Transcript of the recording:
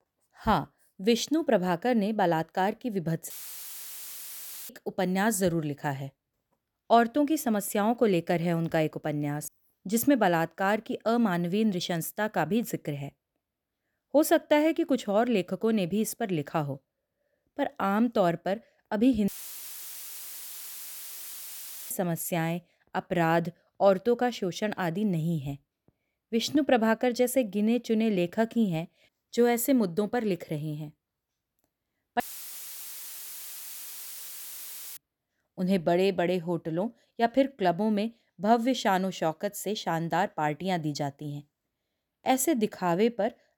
हाँ विष्णु प्रभाकर ने बलात्कार की विभत्सता एक उपन्यास ज़रूर लिखा है औरतों की समस्याओं को लेकर है उनका एक उपन्यास जिसमें बलात्कार की अमानवीय नृशंसता का भी जिक्र है हो सकता है कि कुछ और लेखकों ने भी इस पर लिखा हो पर आम तौर पर अभी हिंदी की समस्याएं अपराध औरतों का शोषण आदि नहीं है विष्णु प्रभाकर जैसे गिने चुने लेखक ही हैं जो ऐसे मुद्दों पर लिख रहे हैं पटना उन्हें बड़े बड़े होटलों या फिर क्लबों में भव्य शानो शौकत से शानदार पार्टियां दी जाती हैं ऐसे दिखावे पर